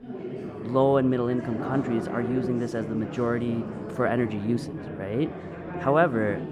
low and middle income countries are using this as the majority for energy uses, right? However,